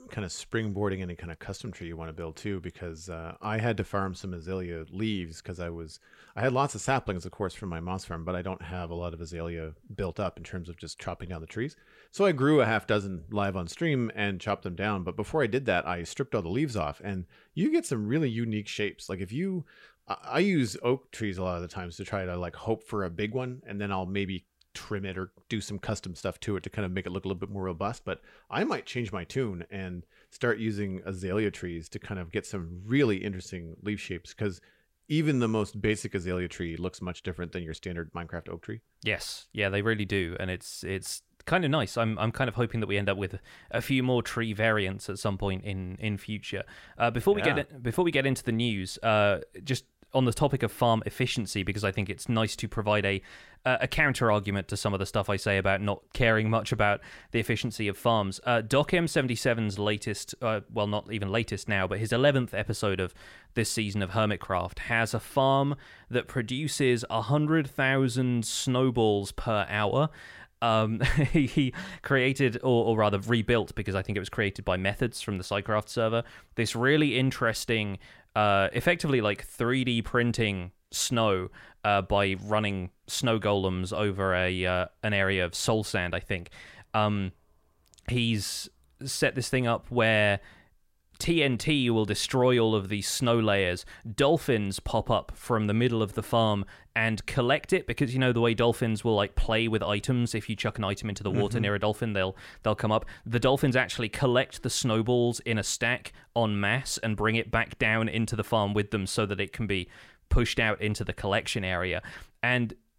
kind of springboarding any kind of custom tree you want to build too, because uh, I had to farm some azalea leaves because I was, I had lots of saplings, of course, from my moss farm, but I don't have a lot of azalea built up in terms of just chopping down the trees. So I grew a half dozen live on stream and chopped them down. But before I did that, I stripped all the leaves off and you get some really unique shapes. Like if you, I use oak trees a lot of the times to try to like hope for a big one and then I'll maybe. Trim it or do some custom stuff to it to kind of make it look a little bit more robust. But I might change my tune and start using azalea trees to kind of get some really interesting leaf shapes because even the most basic azalea tree looks much different than your standard Minecraft oak tree. Yes, yeah, they really do, and it's it's kind of nice. I'm, I'm kind of hoping that we end up with a few more tree variants at some point in in future. Uh, before we yeah. get in, before we get into the news, uh, just on the topic of farm efficiency because i think it's nice to provide a, uh, a counter argument to some of the stuff i say about not caring much about the efficiency of farms uh, doc m77's latest uh, well not even latest now but his 11th episode of this season of hermitcraft has a farm that produces 100000 snowballs per hour um, he created or, or rather rebuilt because I think it was created by methods from the Cycraft server this really interesting uh, effectively like 3d printing snow uh, by running snow golems over a uh, an area of soul sand I think um he's set this thing up where, TNT will destroy all of these snow layers. Dolphins pop up from the middle of the farm and collect it because you know the way dolphins will like play with items. If you chuck an item into the water mm-hmm. near a dolphin, they'll they'll come up. The dolphins actually collect the snowballs in a stack en masse and bring it back down into the farm with them so that it can be pushed out into the collection area. And